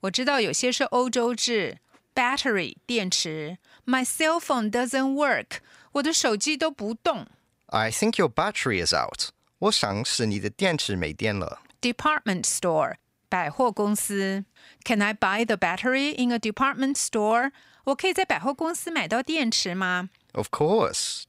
我知道有些是欧洲制. Battery. 电池. My cell phone doesn't work. I think your battery is out. Department store. 百货公司. Can I buy the battery in a department store? Of course.